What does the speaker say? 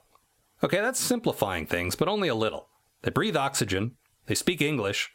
Okay, that's simplifying things, but only a little. They breathe oxygen, they speak English,